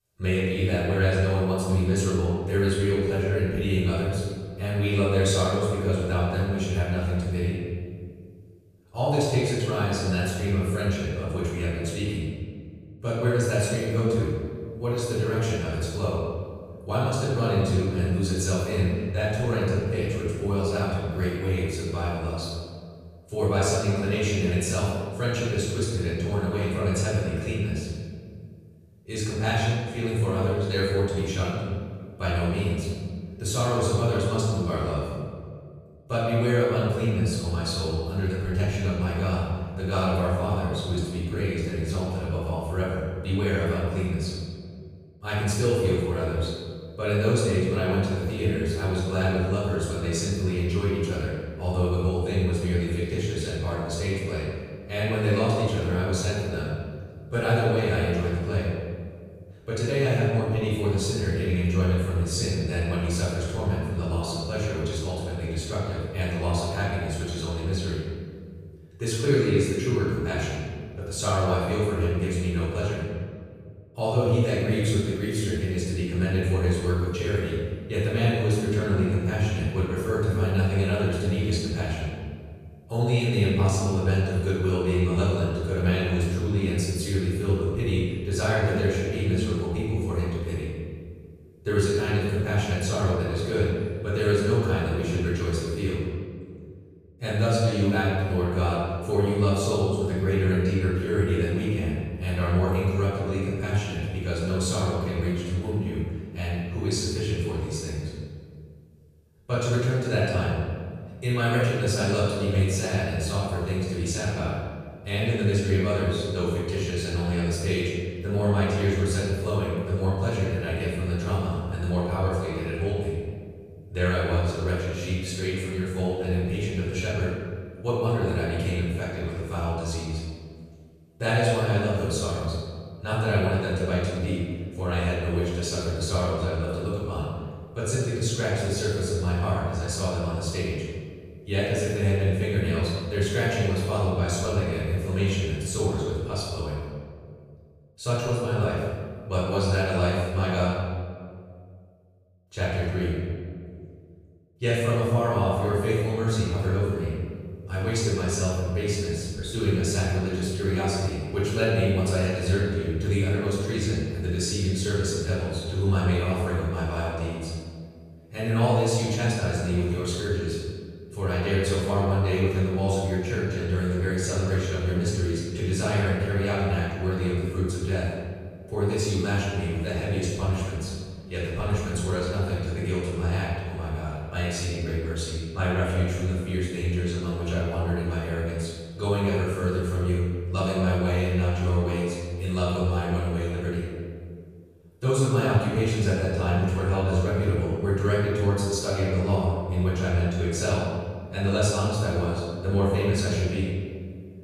May it be that whereas no one wants to be miserable, there is real pleasure in pitying others, and we love their sorrows because without them we should have nothing to pity? All this takes its rise in that stream of friendship of which we have been speaking. But where does that stream go to? What is the direction of its flow? Why must it run into, and lose itself in, that torrent of pitch which boils out in great waves of vile lust? For by some inclination in itself, friendship is twisted and torn away from its heavenly cleanness. Is compassion, feeling for others, therefore to be shunned? By no means. The sorrows of others must move our love. But beware of uncleanness, O oh my soul, under the protection of my God, the God of our fathers, who is to be praised and exalted above all forever, beware of uncleanness. I can still feel for others. But in those days when I went to the theatres, I was glad with lovers when they sinfully enjoyed each other, although the whole thing was merely fictitious and part of a stage play, and when they lost each other, I was sad for them. But either way, I enjoyed the play. But today I have more pity for the sinner getting enjoyment from his sin than when he suffers torment from the loss of pleasure which is ultimately destructive and the loss of happiness which is only misery. This clearly is the truer compassion, but the sorrow I feel for him gives me no pleasure. Although he that grieves with the grief stricken is to be commended for his work of charity, yet the man who is fraternally compassionate would prefer to find nothing in others to need his compassion. Only in the impossible event of goodwill being malevolent could a man who is truly and sincerely filled with pity desire that there should be miserable people for him to pity. There is a kind of compassionate sorrow that is good, but there is no kind that we should rejoice to feel. And thus do you act, Lord God, for you love souls with a greater and deeper purity than we can, and are more incorruptibly compassionate because no sorrow can reach to wound you, and who is sufficient for these things? But to return to that time, in my wretchedness, I loved to be made sad and sought for things to be sad about. And in the misery of others, though fictitious and only on the stage, the more my tears were set to flowing, the more pleasure did I get from the drama and the more powerfully did it hold me. There I was, a wretched sheep strayed from your fold and impatient of the shepherd. What wonder that I became infected with a foul disease? That is why I love those sorrows. Not that I wanted them to bite too deep, for I had no wish to suffer the sorrows I love to look upon, but simply to scratch the surface of my heart as I saw them on the stage. Yet, as if they had been fingernails, their scratching was followed by swelling and inflammation and sores with pus flowing. Such was my life, but was that a life, my God? Chapter 3. Yet from afar off your faithful mercy hovered over me. I wasted myself in baseness, pursuing a sacrilegious curiosity, which led me, once I had deserted you, to the uttermost treason and the deceiving service of devils, to whom I made offering of my vile deeds. And in all this you chastised me with your scourges. For I dared so far one day within the walls of your church and during the very celebration of your mysteries to desire and carry out an act worthy of the fruits of death. For this you lashed me with the heaviest punishments, yet the punishments were as nothing to the guilt of my act, O oh my God, my exceeding great mercy, my refuge from the fierce dangers among which I wandered in my arrogance, going ever further from you, loving my way and not your ways, in love with my runaway liberty. Those of my occupations at that time which were held as reputable were directed towards the study of the law, in which I meant to excel and the less honest i was the more famous i should be